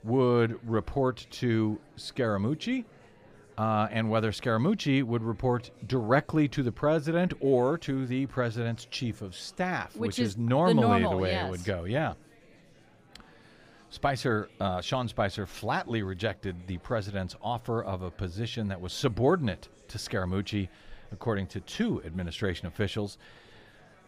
would report to scaramucci. Uh, and whether scaramucci would report directly to the president or to the president's chief of staff which, which is, is normally the, normal, the way yes. it would go yeah spicer uh, sean spicer flatly rejected the president's offer of a position that was subordinate to scaramucci according to two administration officials